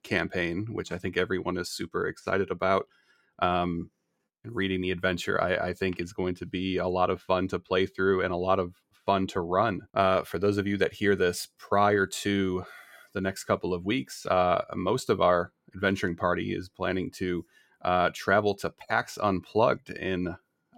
campaign which i think everyone is super excited about um, reading the adventure i, I think is going to be a lot of fun to play through and a lot of Fun to run. Uh, for those of you that hear this prior to the next couple of weeks, uh, most of our adventuring party is planning to uh, travel to PAX Unplugged in,